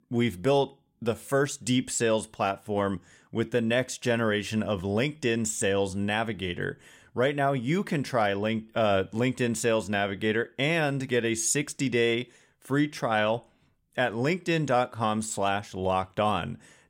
we've built the first deep sales platform with the next generation of linkedin sales navigator right now you can try Link- uh, linkedin sales navigator and get a 60-day free trial at linkedin.com slash locked on